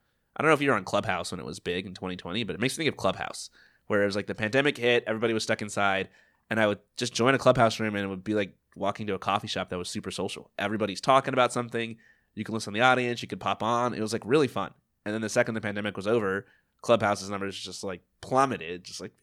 i don't know if you were on clubhouse when it was big in 2020 but it makes me think of clubhouse where it was like the pandemic hit everybody was stuck inside and i would just join a clubhouse room and it would be like walking to a coffee shop that was super social. Everybody's talking about something. You can listen to the audience. You could pop on. It was like really fun. And then the second the pandemic was over, Clubhouse's numbers just like plummeted. Just like